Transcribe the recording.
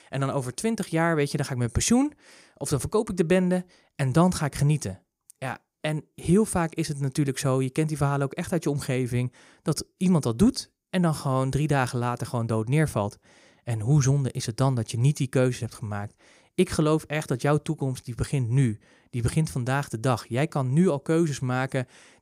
En dan over 20 jaar, weet je, dan ga ik mijn pensioen, of dan verkoop ik de bende en dan ga ik genieten. En heel vaak is het natuurlijk zo, je kent die verhalen ook echt uit je omgeving, dat iemand dat doet en dan gewoon drie dagen later gewoon dood neervalt. En hoe zonde is het dan dat je niet die keuzes hebt gemaakt? Ik geloof echt dat jouw toekomst, die begint nu, die begint vandaag de dag. Jij kan nu al keuzes maken